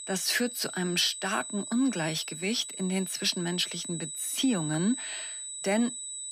Das führt zu einem starken Ungleichgewicht in den zwischenmenschlichen Beziehungen, denn